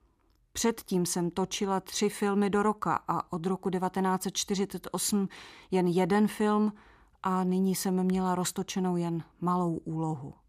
Předtím jsem točila tři filmy do roka a od roku 1948 jen jeden film a nyní jsem měla roztočenou jen malou úlohu.